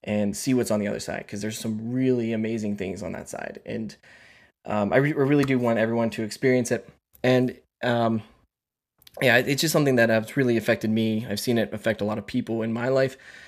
and see what's on the other side, because there's some really amazing things on that side, and um, I, re- I really do want everyone to experience it. And um, yeah, it's just something that has uh, really affected me. I've seen it affect a lot of people in my life.